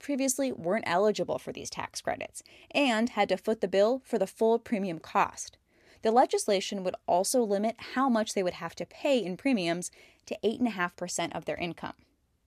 weren't eligible for these tax credits and had to foot the bill for the full premium cost. The legislation would also limit how much they would have to pay in premiums to 8.5% of their income.